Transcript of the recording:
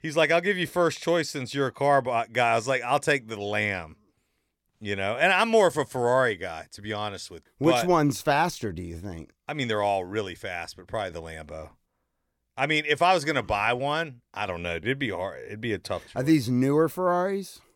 he's like i'll give you first choice since you're a car guy i was like i'll take the lamb you know and i'm more of a ferrari guy to be honest with you. But, which one's faster do you think i mean they're all really fast but probably the lambo I mean, if I was gonna buy one, I don't know. It'd be hard. It'd be a tough. Choice. Are these newer Ferraris?